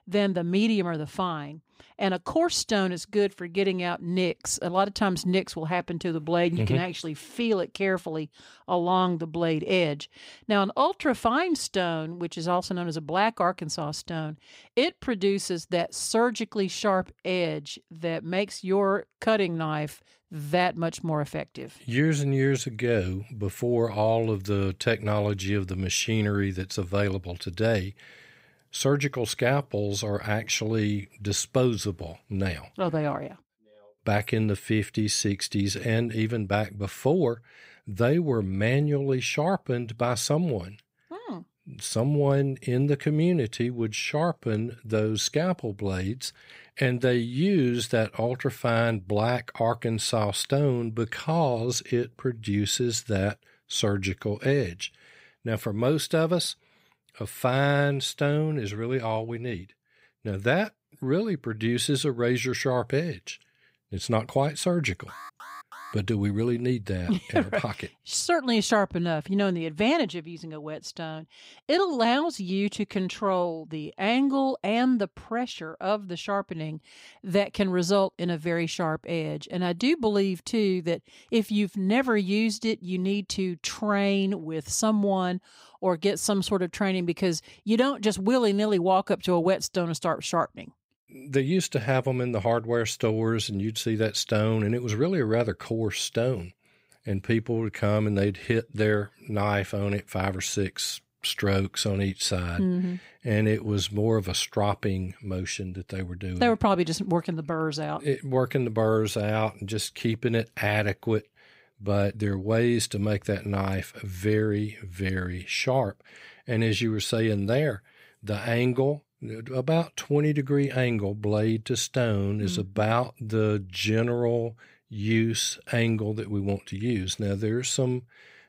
than the medium or the fine. And a coarse stone is good for getting out nicks. A lot of times, nicks will happen to the blade. You mm-hmm. can actually feel it carefully along the blade edge. Now, an ultra fine stone, which is also known as a black Arkansas stone, it produces that surgically sharp edge that makes your cutting knife. That much more effective. Years and years ago, before all of the technology of the machinery that's available today, surgical scalpels are actually disposable now. Oh, they are, yeah. Back in the 50s, 60s, and even back before, they were manually sharpened by someone. Someone in the community would sharpen those scalpel blades, and they use that ultra fine black Arkansas stone because it produces that surgical edge. Now, for most of us, a fine stone is really all we need. Now, that really produces a razor sharp edge, it's not quite surgical. But do we really need that in a right. pocket? Certainly sharp enough. You know, and the advantage of using a whetstone, it allows you to control the angle and the pressure of the sharpening that can result in a very sharp edge. And I do believe too that if you've never used it, you need to train with someone or get some sort of training because you don't just willy-nilly walk up to a whetstone and start sharpening they used to have them in the hardware stores and you'd see that stone and it was really a rather coarse stone and people would come and they'd hit their knife on it five or six strokes on each side mm-hmm. and it was more of a stropping motion that they were doing. they were probably just working the burrs out it, working the burrs out and just keeping it adequate but there are ways to make that knife very very sharp and as you were saying there the angle about 20 degree angle blade to stone mm-hmm. is about the general use angle that we want to use now there's some